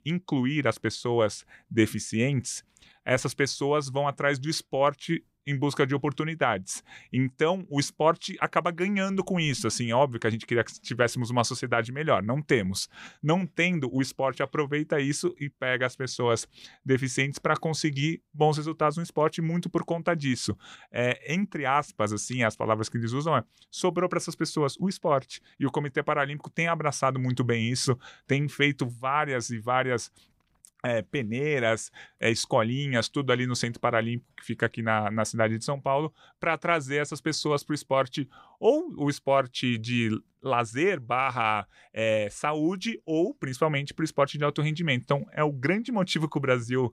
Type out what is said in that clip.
incluir as pessoas deficientes, essas pessoas vão atrás do esporte em busca de oportunidades. Então o esporte acaba ganhando com isso, assim, óbvio que a gente queria que tivéssemos uma sociedade melhor, não temos. Não tendo, o esporte aproveita isso e pega as pessoas deficientes para conseguir bons resultados no esporte muito por conta disso. É, entre aspas assim, as palavras que eles usam é, sobrou para essas pessoas o esporte. E o Comitê Paralímpico tem abraçado muito bem isso, tem feito várias e várias é, peneiras, é, escolinhas, tudo ali no centro paralímpico que fica aqui na, na cidade de São Paulo para trazer essas pessoas para o esporte ou o esporte de lazer barra é, saúde ou principalmente para o esporte de alto rendimento. Então é o grande motivo que o Brasil